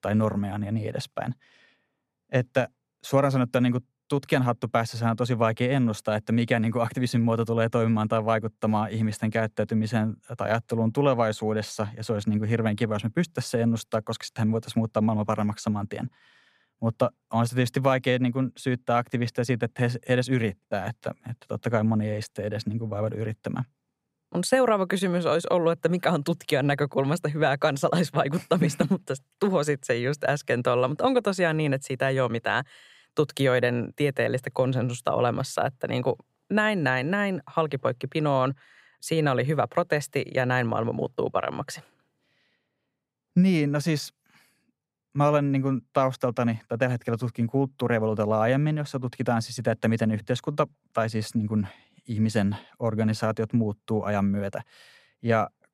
tai normeja ja niin edespäin. Että suoraan sanottuna niin tutkijan hattupäässä päässä on tosi vaikea ennustaa, että mikä niin aktivismin muoto tulee toimimaan tai vaikuttamaan ihmisten käyttäytymiseen tai ajatteluun tulevaisuudessa. Ja se olisi niin kuin hirveän kiva, jos me pystyttäisiin se ennustaa, koska sitten me voitaisiin muuttaa maailman paremmaksi tien. Mutta on se tietysti vaikea niin kuin syyttää aktivisteja siitä, että he edes yrittävät. Että, että totta kai moni ei edes niin kuin vaivaudu yrittämään. On seuraava kysymys olisi ollut, että mikä on tutkijan näkökulmasta hyvää kansalaisvaikuttamista, mutta tuhosit sen just äsken tuolla. Mutta onko tosiaan niin, että siitä ei ole mitään tutkijoiden tieteellistä konsensusta olemassa, että niin kuin, näin, näin, näin, halkipoikki pinoon, siinä oli hyvä protesti ja näin maailma muuttuu paremmaksi? Niin, no siis... Mä olen niin kuin taustaltani, tai tällä hetkellä tutkin kulttuurevoluutia laajemmin, jossa tutkitaan siis sitä, että miten yhteiskunta, tai siis niin kuin, ihmisen organisaatiot muuttuu ajan myötä. Ja